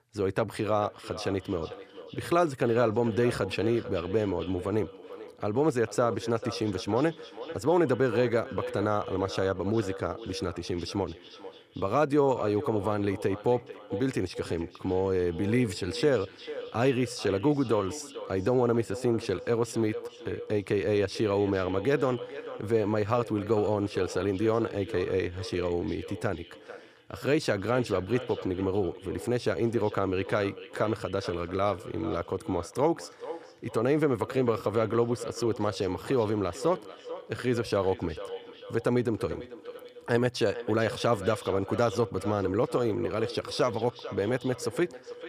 זו הייתה בחירה חדשנית מאוד. בכלל זה כנראה אלבום די חדשני בהרבה מאוד מובנים. האלבום הזה יצא בשנת 98, אז בואו נדבר רגע בקטנה על מה שהיה במוזיקה בשנת 98. ברדיו היו כמובן ליטי פופ בלתי נשכחים, כמו ביליב uh, של שר, אייריס של הגוגו דולס, I Don't Wanna Miss a Thing של אירוסמית, uh, a.k.a השיר ההוא מהרמגדון, ו- My Heart Will Go On של סלינדיאון, a.k.a השיר ההוא מטיטניק. אחרי שהגראנץ' והבריט פופ נגמרו, ולפני שהאינדי רוק האמריקאי קם מחדש על רגליו עם להקות כמו הסטרוקס, עיתונאים ומבקרים ברחבי הגלובוס עשו את מה שהם הכי אוהבים לעשות, הכריזו שהרוק מת. ותמיד הם טועים. האמת שאולי עכשיו דווקא בנקודה הזאת בזמן הם לא טועים, נראה לך שעכשיו הרוק באמת מת סופית,